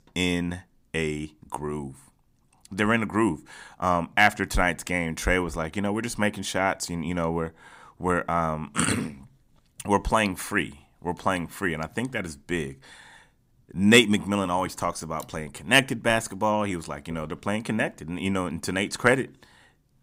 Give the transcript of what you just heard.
in a groove. They're in a groove. Um, after tonight's game, Trey was like, you know, we're just making shots, and you know, we're we're um, we're playing free. We're playing free, and I think that is big. Nate McMillan always talks about playing connected basketball. He was like, you know, they're playing connected. And, you know, and to Nate's credit,